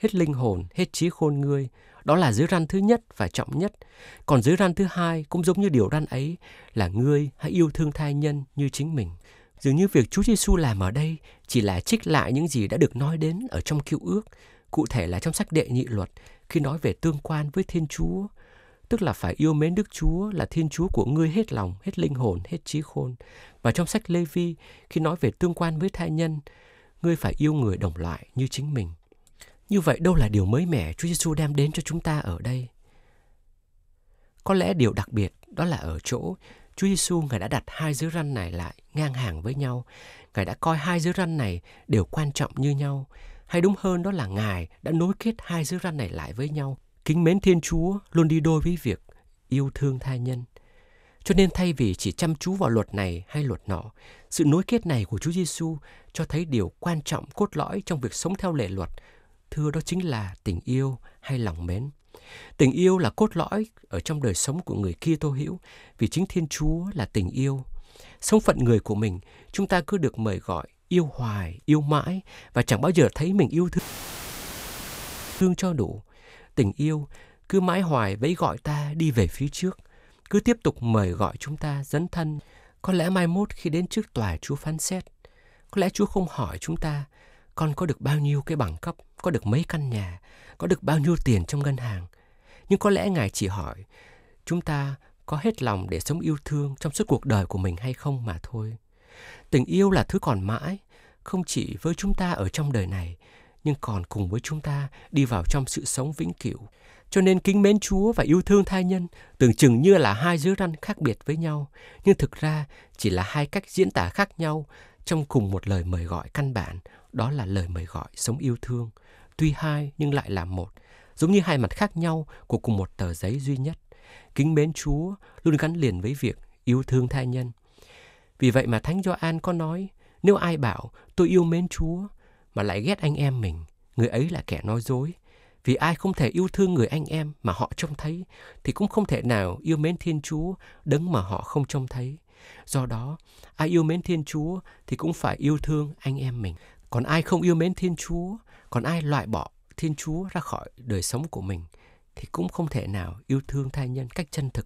linh hồn, hết trí khôn ngươi. Đó là giới răn thứ nhất và trọng nhất. Còn giới răn thứ hai cũng giống như điều răn ấy là ngươi hãy yêu thương thai nhân như chính mình. Dường như việc Chúa Giêsu làm ở đây chỉ là trích lại những gì đã được nói đến ở trong Cựu Ước, cụ thể là trong sách Đệ Nhị Luật khi nói về tương quan với Thiên Chúa tức là phải yêu mến Đức Chúa là Thiên Chúa của ngươi hết lòng, hết linh hồn, hết trí khôn. Và trong sách Lê vi khi nói về tương quan với thai nhân, ngươi phải yêu người đồng loại như chính mình. Như vậy đâu là điều mới mẻ Chúa Giêsu đem đến cho chúng ta ở đây? Có lẽ điều đặc biệt đó là ở chỗ Chúa Giêsu Ngài đã đặt hai giữ răn này lại ngang hàng với nhau, Ngài đã coi hai giữ răn này đều quan trọng như nhau, hay đúng hơn đó là Ngài đã nối kết hai giữ răn này lại với nhau kính mến Thiên Chúa luôn đi đôi với việc yêu thương tha nhân. Cho nên thay vì chỉ chăm chú vào luật này hay luật nọ, sự nối kết này của Chúa Giêsu cho thấy điều quan trọng cốt lõi trong việc sống theo lệ luật, thưa đó chính là tình yêu hay lòng mến. Tình yêu là cốt lõi ở trong đời sống của người kia tô hữu, vì chính Thiên Chúa là tình yêu. Sống phận người của mình, chúng ta cứ được mời gọi yêu hoài, yêu mãi và chẳng bao giờ thấy mình yêu thương cho đủ. Tình yêu, cứ mãi hoài vẫy gọi ta đi về phía trước, cứ tiếp tục mời gọi chúng ta dấn thân. Có lẽ mai mốt khi đến trước tòa Chúa phán xét, có lẽ Chúa không hỏi chúng ta con có được bao nhiêu cái bằng cấp, có được mấy căn nhà, có được bao nhiêu tiền trong ngân hàng. Nhưng có lẽ Ngài chỉ hỏi chúng ta có hết lòng để sống yêu thương trong suốt cuộc đời của mình hay không mà thôi. Tình yêu là thứ còn mãi, không chỉ với chúng ta ở trong đời này, nhưng còn cùng với chúng ta đi vào trong sự sống vĩnh cửu cho nên kính mến Chúa và yêu thương thai nhân tưởng chừng như là hai dứa răn khác biệt với nhau, nhưng thực ra chỉ là hai cách diễn tả khác nhau trong cùng một lời mời gọi căn bản, đó là lời mời gọi sống yêu thương. Tuy hai nhưng lại là một, giống như hai mặt khác nhau của cùng một tờ giấy duy nhất. Kính mến Chúa luôn gắn liền với việc yêu thương thai nhân. Vì vậy mà Thánh Gioan có nói, nếu ai bảo tôi yêu mến Chúa mà lại ghét anh em mình, người ấy là kẻ nói dối. Vì ai không thể yêu thương người anh em mà họ trông thấy, thì cũng không thể nào yêu mến Thiên Chúa đấng mà họ không trông thấy. Do đó, ai yêu mến Thiên Chúa thì cũng phải yêu thương anh em mình. Còn ai không yêu mến Thiên Chúa, còn ai loại bỏ Thiên Chúa ra khỏi đời sống của mình, thì cũng không thể nào yêu thương thai nhân cách chân